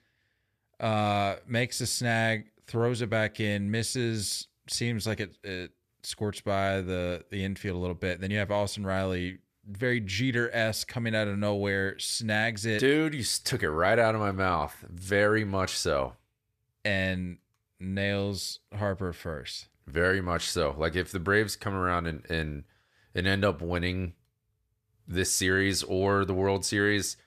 uh, makes a snag, throws it back in, misses. Seems like it. it scorched by the the infield a little bit then you have austin riley very jeter s coming out of nowhere snags it dude you took it right out of my mouth very much so and nails harper first very much so like if the braves come around and and and end up winning this series or the world series